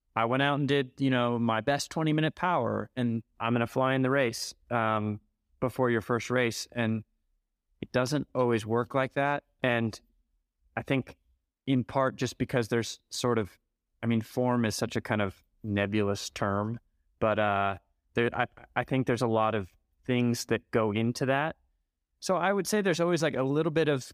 I went out and did you know my best 20 minute power and I'm going to fly in the race um before your first race and it doesn't always work like that. And I think, in part, just because there's sort of, I mean, form is such a kind of nebulous term, but uh, there, I, I think there's a lot of things that go into that. So I would say there's always like a little bit of